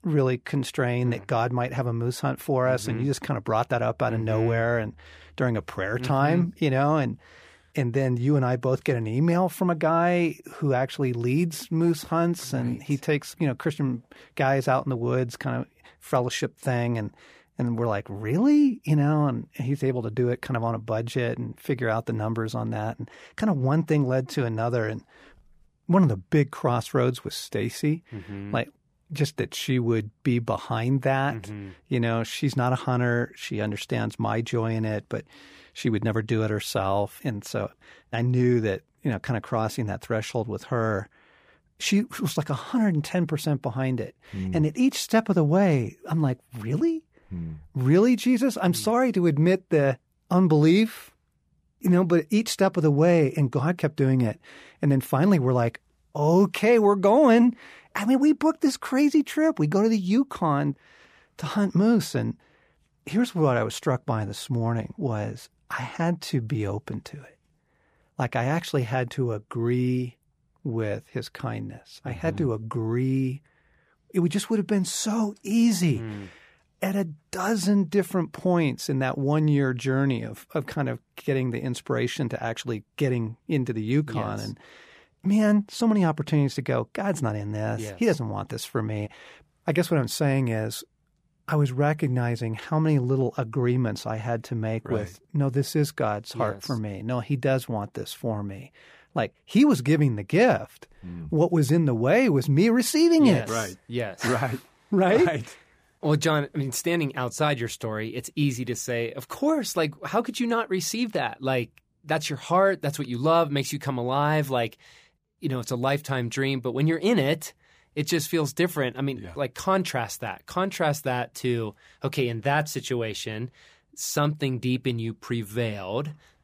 really constrained that god might have a moose hunt for us mm-hmm. and you just kind of brought that up out of mm-hmm. nowhere and during a prayer mm-hmm. time you know and and then you and i both get an email from a guy who actually leads moose hunts and right. he takes you know christian guys out in the woods kind of fellowship thing and and we're like really you know and he's able to do it kind of on a budget and figure out the numbers on that and kind of one thing led to another and one of the big crossroads was stacy mm-hmm. like just that she would be behind that mm-hmm. you know she's not a hunter she understands my joy in it but she would never do it herself and so i knew that you know kind of crossing that threshold with her she was like 110% behind it mm-hmm. and at each step of the way i'm like really mm-hmm. really jesus mm-hmm. i'm sorry to admit the unbelief you know, but each step of the way, and God kept doing it, and then finally we're like, okay, we're going. I mean, we booked this crazy trip. We go to the Yukon to hunt moose, and here's what I was struck by this morning: was I had to be open to it, like I actually had to agree with His kindness. Mm-hmm. I had to agree. It just would have been so easy. Mm-hmm. At a dozen different points in that one-year journey of of kind of getting the inspiration to actually getting into the Yukon, yes. and man, so many opportunities to go. God's not in this. Yes. He doesn't want this for me. I guess what I'm saying is, I was recognizing how many little agreements I had to make right. with. No, this is God's yes. heart for me. No, He does want this for me. Like He was giving the gift. Mm. What was in the way was me receiving yes. it. Right. Yes. Right. right. right well, john, i mean, standing outside your story, it's easy to say, of course, like, how could you not receive that? like, that's your heart, that's what you love, makes you come alive. like, you know, it's a lifetime dream, but when you're in it, it just feels different. i mean, yeah. like, contrast that. contrast that to, okay, in that situation, something deep in you prevailed